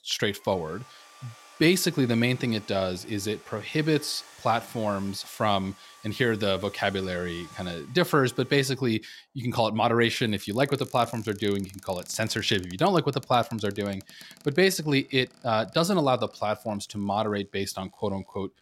straightforward. Basically, the main thing it does is it prohibits platforms from, and here the vocabulary kind of differs, but basically you can call it moderation if you like what the platforms are doing. You can call it censorship if you don't like what the platforms are doing. But basically it uh, doesn't allow the platforms to moderate based on quote unquote